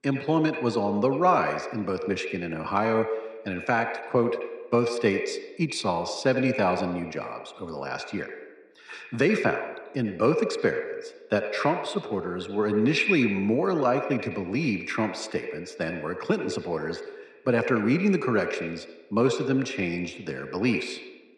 employment was on the rise in both Michigan and Ohio. And in fact, quote, both states each saw 70,000 new jobs over the last year. They found in both experiments that Trump supporters were initially more likely to believe Trump's statements than were Clinton supporters, but after reading the corrections, most of them changed their beliefs.